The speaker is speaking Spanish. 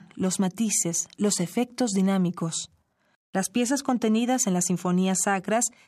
los matices, los efectos dinámicos. Las piezas contenidas en las sinfonías sacras